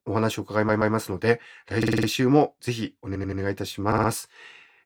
お話を伺いますので、来週もぜひお願いいたします